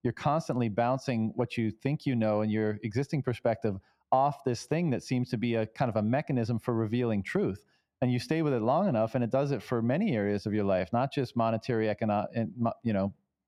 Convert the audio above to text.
you're constantly bouncing what you think you know and your existing perspective off this thing that seems to be a kind of a mechanism for revealing truth. And you stay with it long enough, and it does it for many areas of your life, not just monetary economic, mo- you know